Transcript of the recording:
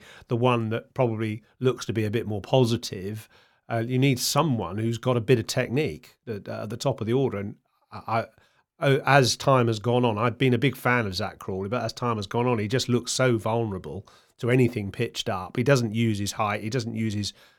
the one that probably looks to be a bit more positive. Uh, you need someone who's got a bit of technique at uh, the top of the order. And I, I, as time has gone on, I've been a big fan of Zach Crawley. But as time has gone on, he just looks so vulnerable to anything pitched up. He doesn't use his height. He doesn't use his